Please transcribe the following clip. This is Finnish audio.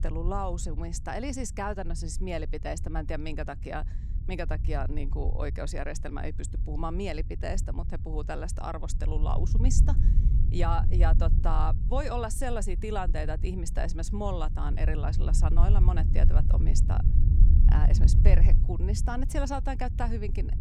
eli siis käytännössä siis mielipiteistä, mä en tiedä minkä takia, minkä takia niin kuin oikeusjärjestelmä ei pysty puhumaan mielipiteistä, mutta he puhuvat tällaista arvostelulausumista. Ja, ja tota, voi olla sellaisia tilanteita, että ihmistä esimerkiksi mollataan erilaisilla sanoilla. Monet tietävät omista esimerkiksi perhekunnistaan, että siellä saataan käyttää hyvinkin